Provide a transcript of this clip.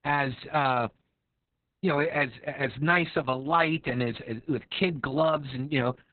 as uh, you know, as as nice of a light and as, as with kid gloves. And you know, uh,